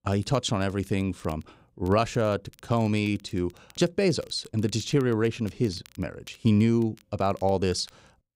uh, he touched on everything from Russia, to Comey, to Jeff Bezos, and the deterioration of his marriage. He knew about all this